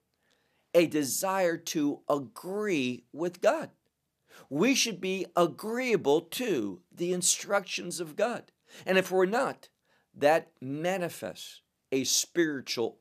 A desire to agree with God. We should be agreeable to the instructions of God. And if we're not, that manifests a spiritual